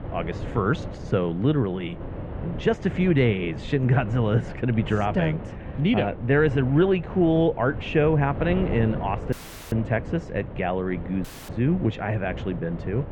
August 1st. So literally in just a few days, Shin Godzilla is going to be dropping. Uh, there is a really cool art show happening in Austin, Texas at Gallery Guzu, which I have actually been to